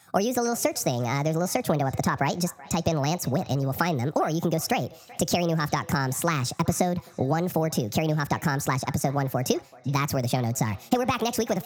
or use the little search thing. Uh, there's a little search window up at the top, right? Just type in Lance Witt and you will find them. Or you can go straight to com slash episode 142, com slash episode 142, that's where the show notes are. Hey, we're back next week with a